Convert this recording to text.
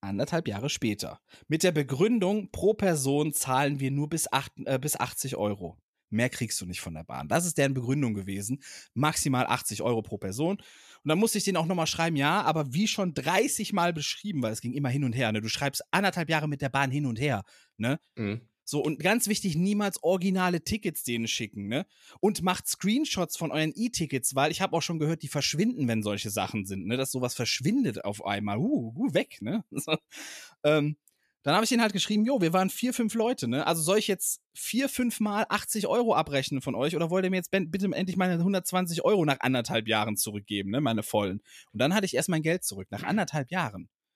Anderthalb Jahre später mit der Begründung: Pro Person zahlen wir nur bis, acht, äh, bis 80 Euro. Mehr kriegst du nicht von der Bahn. Das ist deren Begründung gewesen. Maximal 80 Euro pro Person. Und dann musste ich den auch noch mal schreiben. Ja, aber wie schon 30 Mal beschrieben, weil es ging immer hin und her. Ne, du schreibst anderthalb Jahre mit der Bahn hin und her. Ne, mhm. so und ganz wichtig: niemals originale Tickets denen schicken. Ne, und macht Screenshots von euren E-Tickets, weil ich habe auch schon gehört, die verschwinden, wenn solche Sachen sind. Ne, dass sowas verschwindet auf einmal. Uh, weg. Ne. So, ähm, dann habe ich ihnen halt geschrieben, jo, wir waren vier, fünf Leute, ne? Also soll ich jetzt vier, fünfmal 80 Euro abrechnen von euch oder wollt ihr mir jetzt bitte endlich meine 120 Euro nach anderthalb Jahren zurückgeben, ne? Meine vollen. Und dann hatte ich erst mein Geld zurück. Nach anderthalb Jahren.